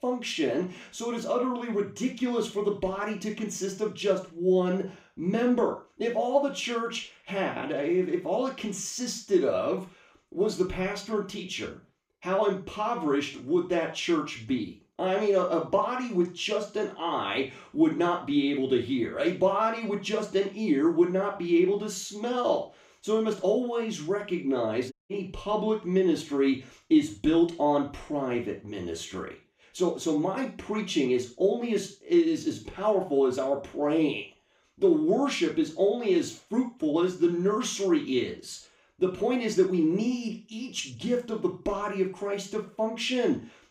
so it is utterly ridiculous for the body to consist of just one member. If all the church had if all it consisted of was the pastor and teacher, how impoverished would that church be? I mean, a, a body with just an eye would not be able to hear. A body with just an ear would not be able to smell. So we must always recognize that any public ministry is built on private ministry. So so my preaching is only as is, is powerful as our praying. The worship is only as fruitful as the nursery is. The point is that we need each gift of the body of Christ to function.